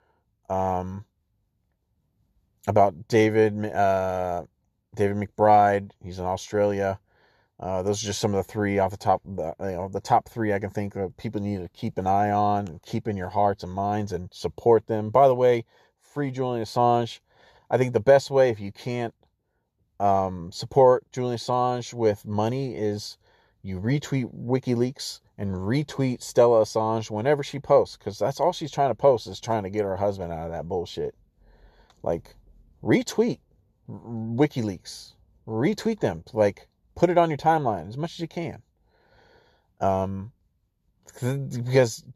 um, about david uh, David McBride. he's in Australia. Uh, those are just some of the three off the top, uh, you know, the top three I can think of people need to keep an eye on and keep in your hearts and minds and support them. By the way, free Julian Assange. I think the best way, if you can't um, support Julian Assange with money, is you retweet WikiLeaks and retweet Stella Assange whenever she posts, because that's all she's trying to post is trying to get her husband out of that bullshit. Like, retweet WikiLeaks, retweet them. Like, Put it on your timeline as much as you can. Um, because